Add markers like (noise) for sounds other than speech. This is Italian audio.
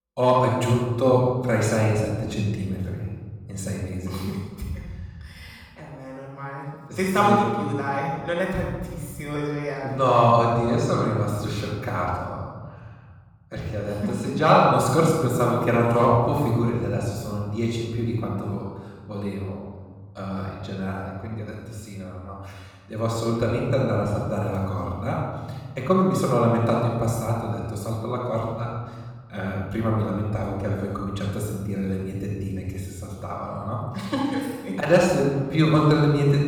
Ho aggiunto tra i 6 e 7 centimetri in 6 mesi E (ride) vabbè eh normale Pensavo Se... di più dai Non è tantissimo sbagliato. No oddio sono rimasto scioccato perché ho detto, se già l'anno scorso pensavo che era troppo, figurati adesso sono 10 in più di quanto vo- volevo uh, in generale. Quindi ho detto sì, no, no, no. Devo assolutamente andare a saltare la corda. E come mi sono lamentato in passato, ho detto salto la corda. Eh, prima mi lamentavo che avevo incominciato a sentire le mie tettine che si saltavano, no? (ride) sì. Adesso in più, oltre le mie